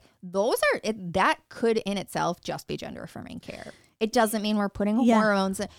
those are it, that could in itself just be gender-affirming care it doesn't mean we're putting yeah. hormones